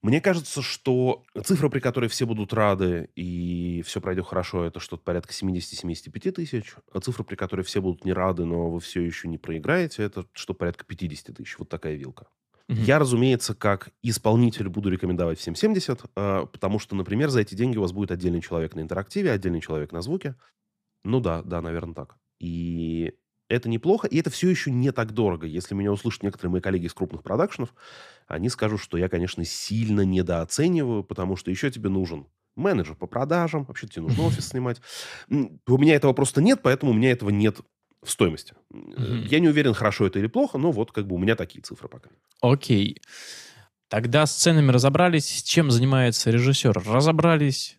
Мне кажется, что цифра, при которой все будут рады и все пройдет хорошо, это что-то порядка 70-75 тысяч. А цифра, при которой все будут не рады, но вы все еще не проиграете, это что-то порядка 50 тысяч. Вот такая вилка. Я, разумеется, как исполнитель буду рекомендовать всем 70, потому что, например, за эти деньги у вас будет отдельный человек на интерактиве, отдельный человек на звуке. Ну да, да, наверное, так. И это неплохо, и это все еще не так дорого. Если меня услышат некоторые мои коллеги из крупных продакшенов, они скажут, что я, конечно, сильно недооцениваю, потому что еще тебе нужен менеджер по продажам, вообще тебе нужно офис снимать. У меня этого просто нет, поэтому у меня этого нет. В стоимости. Mm-hmm. Я не уверен, хорошо это или плохо, но вот как бы у меня такие цифры пока. Окей. Okay. Тогда с ценами разобрались, с чем занимается режиссер?